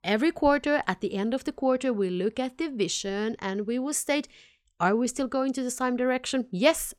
every quarter at the end of the quarter, we look at the vision and we will state Are we still going to the same direction? Yes,